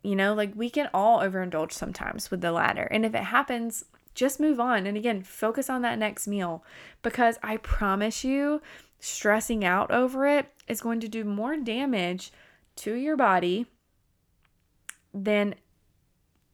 you know like we can all overindulge sometimes with the latter and if it happens just move on and again focus on that next meal because i promise you Stressing out over it is going to do more damage to your body than